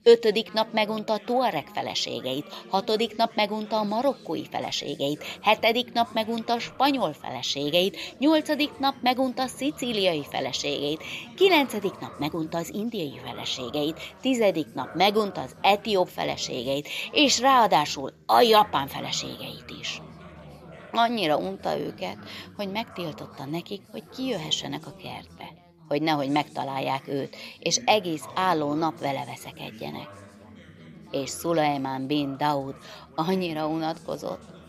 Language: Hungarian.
ötödik nap megunta a tuareg feleségeit, hatodik nap megunta a marokkói feleségeit, hetedik nap megunta a spanyol feleségeit, nyolcadik nap megunta a szicíliai feleségeit, kilencedik nap megunta az indiai feleségeit, tizedik nap megunta az etióp feleségeit, és ráadásul a japán feleségeit is. Annyira unta őket, hogy megtiltotta nekik, hogy kijöhessenek a kertbe, hogy nehogy megtalálják őt, és egész álló nap vele veszekedjenek. És Szulajmán bin Daud annyira unatkozott,